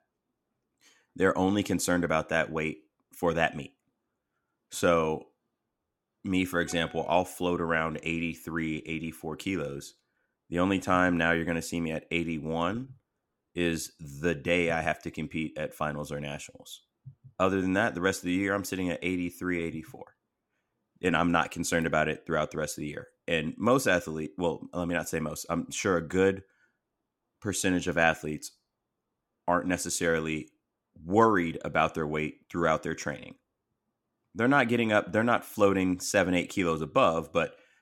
they're only concerned about that weight for that meet. So me, for example, I'll float around 83, 84 kilos. The only time now you're going to see me at 81 is the day I have to compete at finals or nationals. Other than that, the rest of the year I'm sitting at eighty three, eighty four. And I'm not concerned about it throughout the rest of the year. And most athletes well, let me not say most, I'm sure a good percentage of athletes aren't necessarily worried about their weight throughout their training. They're not getting up they're not floating seven, eight kilos above, but